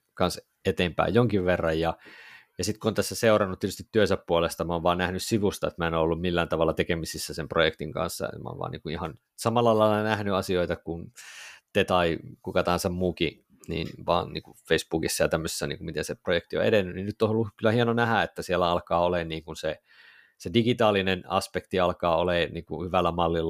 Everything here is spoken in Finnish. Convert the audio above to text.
kans eteenpäin jonkin verran, ja, ja sitten kun on tässä seurannut tietysti työnsä puolesta, mä oon vaan nähnyt sivusta, että mä en ollut millään tavalla tekemisissä sen projektin kanssa. Mä oon vaan niin kuin ihan samalla lailla nähnyt asioita kuin te tai kuka tahansa muukin, niin vaan niin kuin Facebookissa ja tämmöisessä, niin kuin miten se projekti on edennyt, niin nyt on ollut kyllä hieno nähdä, että siellä alkaa olemaan niin kuin se, se digitaalinen aspekti alkaa olemaan niin kuin hyvällä